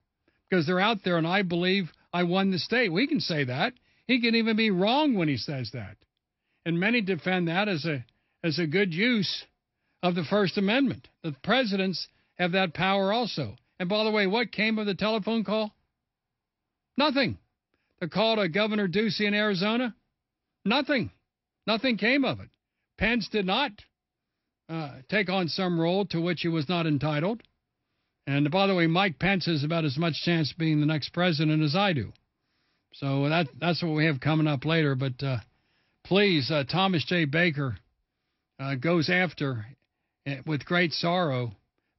because they're out there. And I believe I won the state. We can say that he can even be wrong when he says that. And many defend that as a as a good use of the First Amendment. The presidents have that power also. And by the way, what came of the telephone call? Nothing. The call to Governor Ducey in Arizona, nothing. Nothing came of it. Pence did not uh, take on some role to which he was not entitled. And by the way, Mike Pence has about as much chance of being the next president as I do. So that, that's what we have coming up later. But uh, please, uh, Thomas J. Baker uh, goes after, with great sorrow,